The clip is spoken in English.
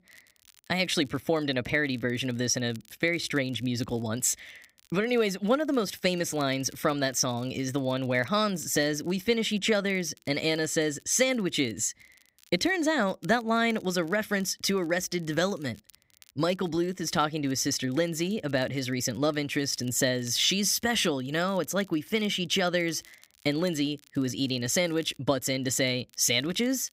I actually performed in a parody version of this in a very strange musical once. But, anyways, one of the most famous lines from that song is the one where Hans says, We finish each other's, and Anna says, Sandwiches. It turns out that line was a reference to arrested development. Michael Bluth is talking to his sister Lindsay about his recent love interest and says, She's special, you know, it's like we finish each other's. And Lindsay, who is eating a sandwich, butts in to say, Sandwiches?